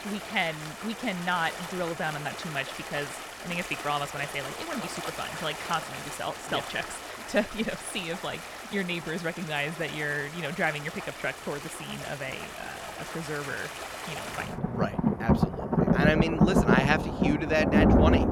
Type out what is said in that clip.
we can we cannot drill down on that too much because I think I speak for all of us when I say like it wouldn't be super fun to like constantly do sell- stealth yeah. checks to you know see if like your neighbors recognize that you're you know driving your pickup truck toward the scene of a uh, a preserver you know fight right absolutely and I mean listen I have to hew to that Nat twenty